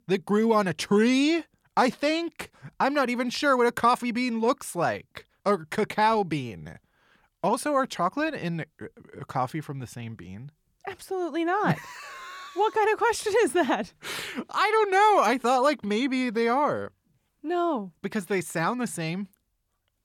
that grew on a tree. I think I'm not even sure what a coffee bean looks like. Or cacao bean. Also, are chocolate and a coffee from the same bean? Absolutely not. what kind of question is that? I don't know. I thought like maybe they are. No. Because they sound the same